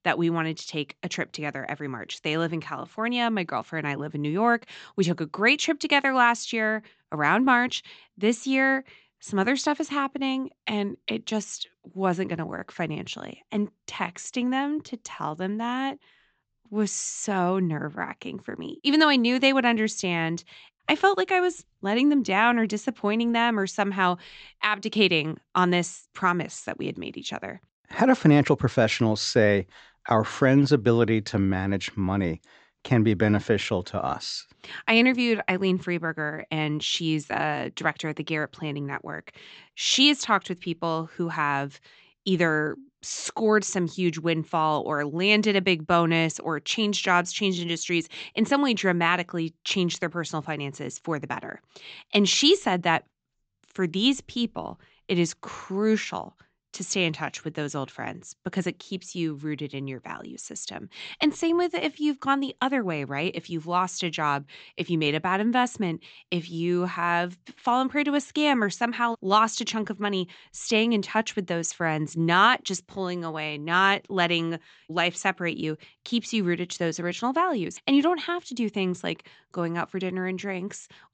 that we wanted to take a trip together every March. They live in California. My girlfriend and I live in New York. We took a great trip together last year around March. This year, some other stuff is happening and it just wasn't going to work financially. And texting them to tell them that was so nerve wracking for me. Even though I knew they would understand, I felt like I was letting them down or disappointing them or somehow abdicating on this promise that we had made each other. How do financial professionals say our friend's ability to manage money? Can be beneficial to us. I interviewed Eileen Freeberger, and she's a director at the Garrett Planning Network. She has talked with people who have either scored some huge windfall or landed a big bonus or changed jobs, changed industries, in some way dramatically changed their personal finances for the better. And she said that for these people, it is crucial. To stay in touch with those old friends because it keeps you rooted in your value system. And same with if you've gone the other way, right? If you've lost a job, if you made a bad investment, if you have fallen prey to a scam or somehow lost a chunk of money, staying in touch with those friends, not just pulling away, not letting life separate you, keeps you rooted to those original values. And you don't have to do things like going out for dinner and drinks